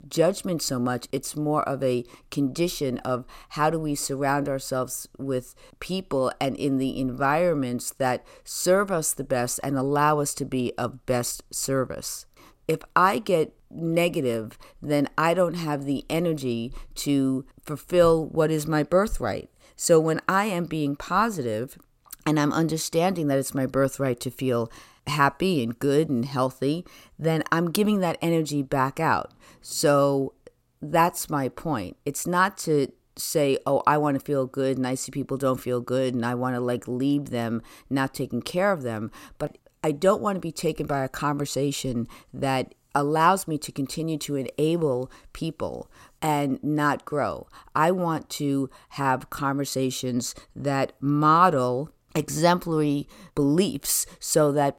judgment so much it's more of a condition of how do we surround ourselves with people and in the environments that serve us the best and allow us to be of best service if i get negative then i don't have the energy to fulfill what is my birthright so when i am being positive and i'm understanding that it's my birthright to feel Happy and good and healthy, then I'm giving that energy back out. So that's my point. It's not to say, oh, I want to feel good and I see people don't feel good and I want to like leave them not taking care of them. But I don't want to be taken by a conversation that allows me to continue to enable people and not grow. I want to have conversations that model. Exemplary beliefs so that